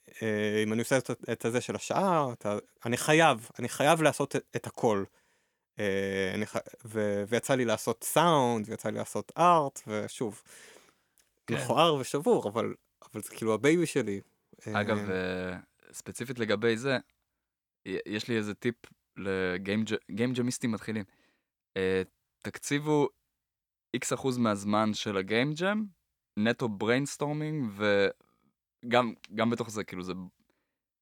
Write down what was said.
Uh, אם אני עושה את הזה של השעה, אתה... אני חייב, אני חייב לעשות את הכל. Uh, אני ח... ו... ויצא לי לעשות סאונד, ויצא לי לעשות ארט, ושוב, מכוער כן. ושבור, אבל... אבל זה כאילו הבייבי שלי. אגב, uh... Uh, ספציפית לגבי זה, יש לי איזה טיפ לגיימג'מיסטים לגיימג... מתחילים. Uh, תקציבו איקס אחוז מהזמן של הגיימג'ם, נטו בריינסטורמינג, ו... גם גם בתוך זה כאילו זה